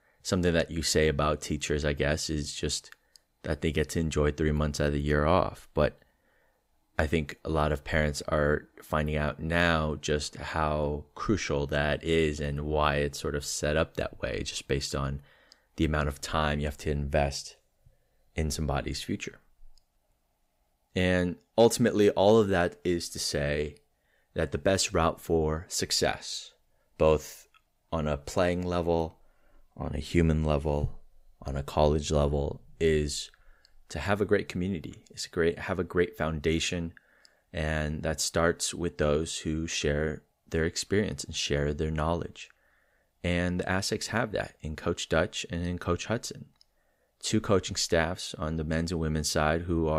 something that you say about teachers i guess is just that they get to enjoy three months out of the year off. But I think a lot of parents are finding out now just how crucial that is and why it's sort of set up that way, just based on the amount of time you have to invest in somebody's future. And ultimately, all of that is to say that the best route for success, both on a playing level, on a human level, on a college level is to have a great community, it's a great. Have a great foundation, and that starts with those who share their experience and share their knowledge. And the Aztecs have that in Coach Dutch and in Coach Hudson, two coaching staffs on the men's and women's side who